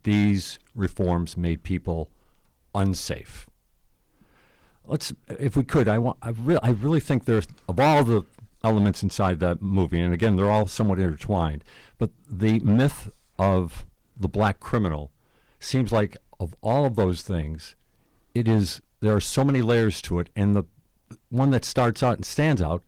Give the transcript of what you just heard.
these reforms made people unsafe let 's if we could i want I, re- I really think there's of all the elements inside that movie, and again they 're all somewhat intertwined, but the myth of the black criminal seems like of all of those things it is, there are so many layers to it. And the one that starts out and stands out